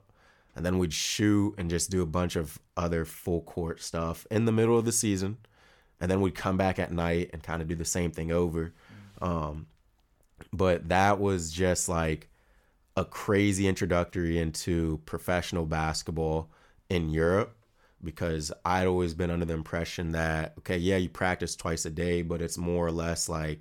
And then we'd shoot and just do a bunch of other full court stuff in the middle of the season. And then we'd come back at night and kind of do the same thing over. Um, but that was just like, a crazy introductory into professional basketball in Europe because I'd always been under the impression that, okay, yeah, you practice twice a day, but it's more or less